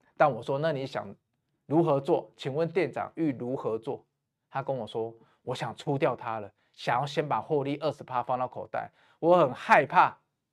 但我说，那你想如何做？请问店长欲如何做？他跟我说。我想出掉它了，想要先把获利二十趴放到口袋。我很害怕